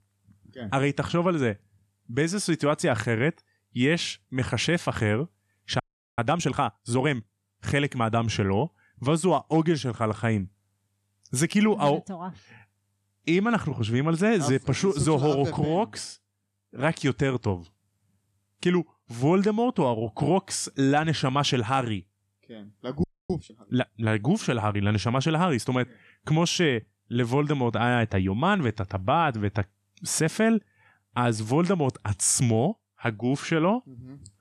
כן. Okay. הרי תחשוב על זה, באיזה סיטואציה אחרת, יש מכשף אחר שהדם שלך זורם חלק מהדם שלו, וזו העוגל שלך לחיים. זה כאילו... אם אנחנו חושבים על זה, זה פשוט, זה הורוקרוקס רק יותר טוב. כאילו, וולדמורט הוא הורוקרוקס לנשמה של הארי. כן, לגוף של הארי. לגוף של הארי, לנשמה של הארי. זאת אומרת, כמו שלוולדמורט היה את היומן ואת הטבעת ואת הספל, אז וולדמורט עצמו... הגוף שלו mm-hmm.